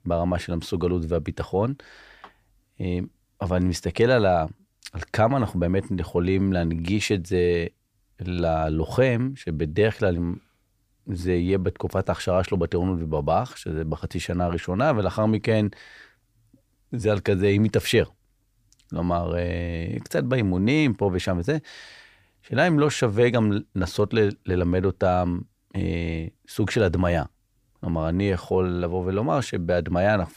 ברמה של המסוגלות והביטחון. אבל אני מסתכל על, ה, על כמה אנחנו באמת יכולים להנגיש את זה, ללוחם, שבדרך כלל זה יהיה בתקופת ההכשרה שלו בטירונות ובבח, שזה בחצי שנה הראשונה, ולאחר מכן זה על כזה, אם יתאפשר. כלומר, קצת באימונים, פה ושם וזה. השאלה אם לא שווה גם לנסות ל- ללמד אותם אה, סוג של הדמיה. כלומר, אני יכול לבוא ולומר שבהדמיה אנחנו